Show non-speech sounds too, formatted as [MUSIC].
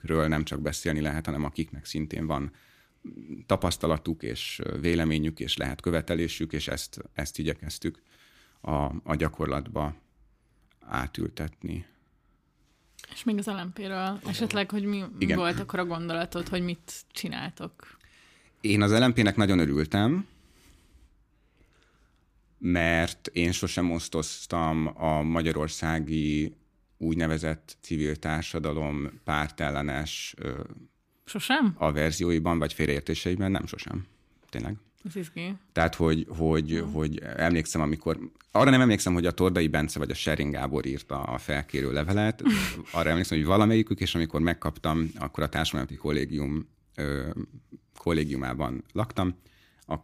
nem csak beszélni lehet, hanem akiknek szintén van tapasztalatuk és véleményük, és lehet követelésük, és ezt ezt igyekeztük a, a gyakorlatba átültetni. És még az lmp esetleg, hogy mi akkor a gondolatod, hogy mit csináltok? Én az lmp nagyon örültem mert én sosem osztoztam a magyarországi úgynevezett civil társadalom pártellenes sosem? a verzióiban, vagy félreértéseiben, nem sosem. Tényleg. Ez is Tehát, hogy, hogy, ha. hogy emlékszem, amikor... Arra nem emlékszem, hogy a Tordai Bence vagy a Sering írta a felkérő levelet. Arra [LAUGHS] emlékszem, hogy valamelyikük, és amikor megkaptam, akkor a társadalmi kollégium, kollégiumában laktam,